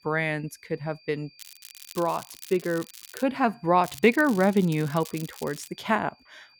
brands could have been brought bigger could have brought bigger revenue helping towards the cap